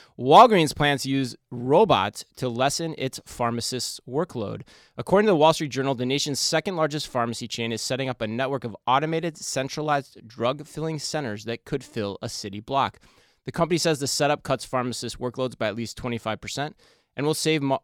Walgreens plans to use robots to lessen its Pharmacists' workload. According to the Wall Street Journal, the nation's second largest pharmacy chain is setting up a network of automated, centralized drug filling centers that could fill a city block. The company says the setup cuts pharmacists' workloads by at least 25% and will save